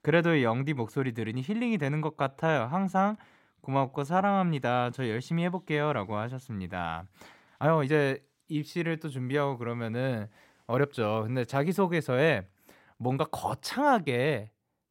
그래도 영디 목소리 들으니 힐링이 되는 것 같아요. 항상 고맙고 사랑합니다. 저 열심히 해볼게요. 라고 하셨습니다. 아유 이제 입시를 또 준비하고 그러면은 어렵죠. 근데 자기소개서에 뭔가 거창하게